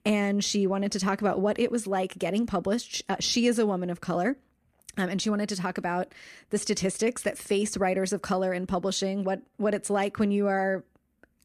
and she wanted to talk about what it was like getting published. Uh, she is a woman of color, um, and she wanted to talk about the statistics that face writers of color in publishing. What what it's like when you are